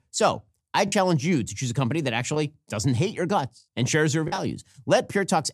So... I challenge you to choose a company that actually doesn't hate your guts and shares your values. Let Pure Talk's